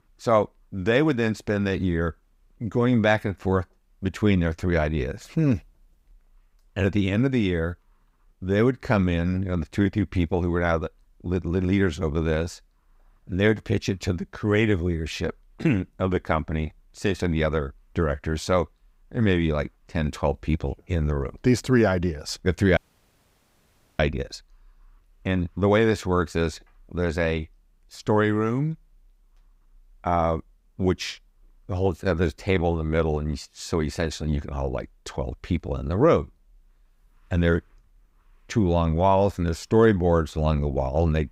So they would then spend that year going back and forth between their three ideas hmm. and at the end of the year they would come in you know, the two or three people who were now the, the leaders over this and they would pitch it to the creative leadership of the company say some of the other directors so there may be like 10 12 people in the room. These three ideas? The three ideas and the way this works is there's a story room uh which the whole, there's a table in the middle, and so essentially you can hold like 12 people in the room. And there are two long walls, and there's storyboards along the wall, and